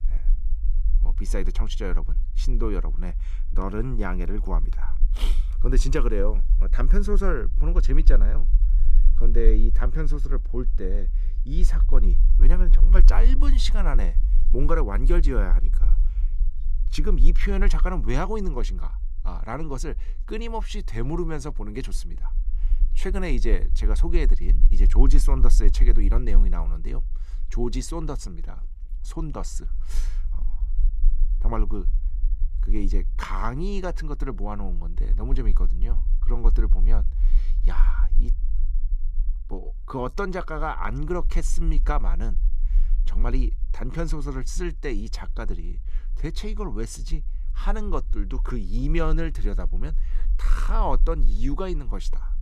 뭐 비사이드 청취자 여러분 신도 여러분의 너른 양해를 구합니다. 그런데 진짜 그래요. 단편소설 보는 거 재밌잖아요. 그런데 이 단편소설을 볼때이 사건이 왜냐하면 정말 짧은 시간 안에 뭔가를 완결지어야 하니까 지금 이 표현을 작가는 왜 하고 있는 것인가라는 것을 끊임없이 되물으면서 보는 게 좋습니다. 최근에 이제 제가 소개해드린 이제 조지 손더스의 책에도 이런 내용이 나오는데요. 조지 손더스입니다. 손더스. 정말로 그 그게 이제 강의 같은 것들을 모아놓은 건데 너무 재미있거든요 그런 것들을 보면, 야이뭐그 어떤 작가가 안 그렇겠습니까? 많은 정말 이 단편 소설을 쓸때이 작가들이 대체 이걸 왜 쓰지 하는 것들도 그 이면을 들여다보면 다 어떤 이유가 있는 것이다.